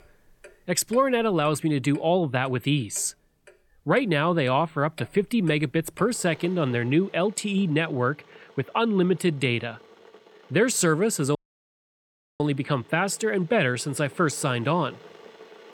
ExplorNet allows me to do all of that with ease. Right now, they offer up to 50 megabits per second on their new LTE network with unlimited data. Their service has only become faster and better since I first signed on.